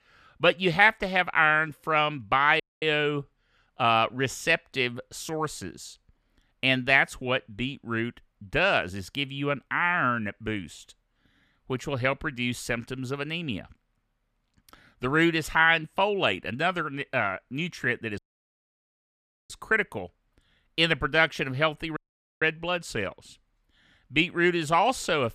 But you have to have iron from bioreceptive uh, sources. And that's what beetroot does, is give you an iron boost, which will help reduce symptoms of anemia. The root is high in folate, another uh, nutrient that is critical in the production of healthy red blood cells. Beetroot is also